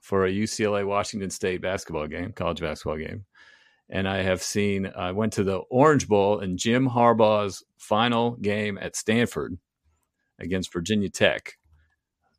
for a UCLA Washington State basketball game, college basketball game. And I have seen, I went to the Orange Bowl and Jim Harbaugh's final game at Stanford against Virginia Tech.